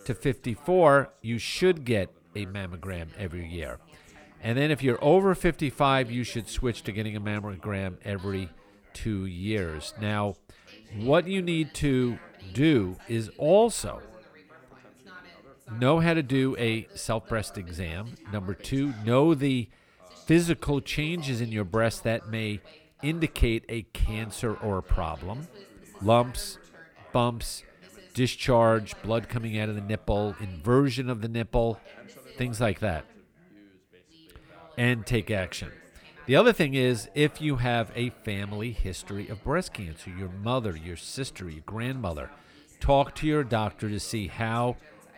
to 54, you should get a mammogram every year. And then if you're over 55, you should switch to getting a mammogram every two years. Now, what you need to do is also. Know how to do a self breast exam. Number two, know the physical changes in your breast that may indicate a cancer or a problem lumps, bumps, discharge, blood coming out of the nipple, inversion of the nipple, things like that. And take action. The other thing is if you have a family history of breast cancer, your mother, your sister, your grandmother, talk to your doctor to see how.